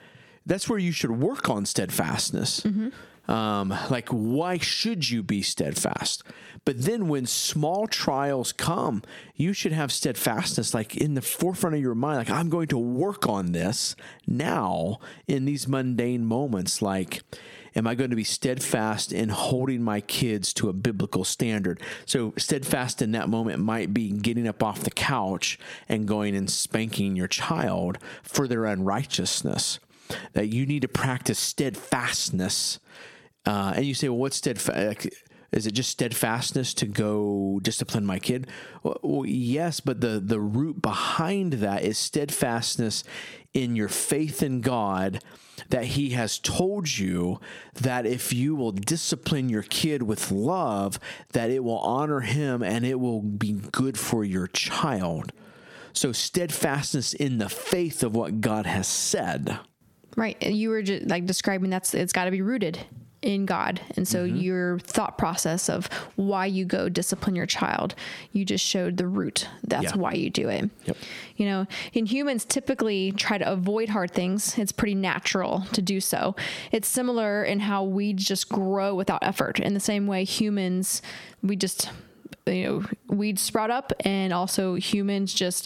that's where you should work on steadfastness mm-hmm. um, like why should you be steadfast but then when small trials come you should have steadfastness like in the forefront of your mind like i'm going to work on this now in these mundane moments like am i going to be steadfast in holding my kids to a biblical standard so steadfast in that moment might be getting up off the couch and going and spanking your child for their unrighteousness that you need to practice steadfastness uh, and you say well what's steadfast is it just steadfastness to go discipline my kid well, yes, but the the root behind that is steadfastness in your faith in God, that he has told you that if you will discipline your kid with love, that it will honor him and it will be good for your child. So steadfastness in the faith of what God has said. right. You were just like describing that's it's got to be rooted in God. And so mm-hmm. your thought process of why you go discipline your child. You just showed the root. That's yeah. why you do it. Yep. You know, in humans, typically try to avoid hard things. It's pretty natural to do so. It's similar in how weeds just grow without effort. In the same way, humans we just you know weeds sprout up, and also humans just